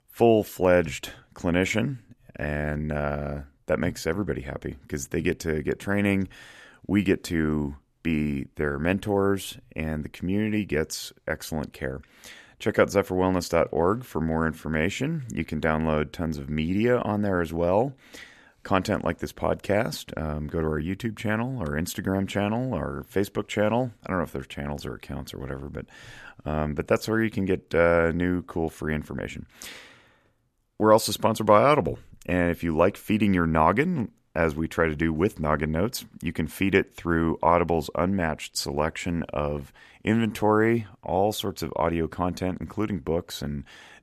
full fledged clinician. And uh, that makes everybody happy because they get to get training, we get to be their mentors, and the community gets excellent care. Check out zephyrwellness.org for more information. You can download tons of media on there as well. Content like this podcast. Um, go to our YouTube channel, our Instagram channel, our Facebook channel. I don't know if there's channels or accounts or whatever, but, um, but that's where you can get uh, new, cool, free information. We're also sponsored by Audible. And if you like feeding your noggin, as we try to do with Noggin Notes, you can feed it through Audible's unmatched selection of inventory, all sorts of audio content, including books and